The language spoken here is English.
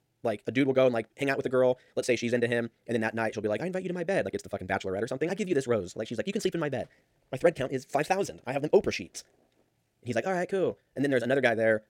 like a dude will go and like hang out with a girl. Let's say she's into him. And then that night she'll be like, I invite you to my bed. Like it's the fucking bachelorette or something. I give you this rose. Like she's like, you can sleep in my bed. My thread count is 5,000. I have them Oprah sheets. And he's like, all right, cool. And then there's another guy there